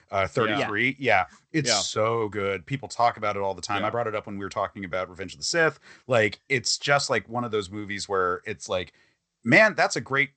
uh 33 yeah, yeah. it's yeah. so good people talk about it all the time yeah. i brought it up when we were talking about revenge of the sith like it's just like one of those movies where it's like man that's a great